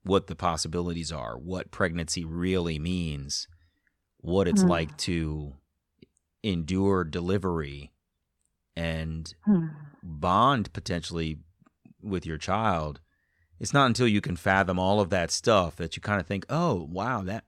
what the possibilities are what pregnancy really means what it's mm. like to endure delivery and bond potentially with your child it's not until you can fathom all of that stuff that you kind of think oh wow that